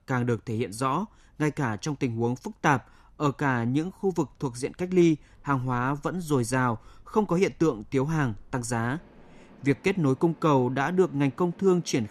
càng được thể hiện rõ, ngay cả trong tình huống phức tạp, ở cả những khu vực thuộc diện cách ly, hàng hóa vẫn dồi dào, không có hiện tượng thiếu hàng, tăng giá. Việc kết nối cung cầu đã được ngành công thương triển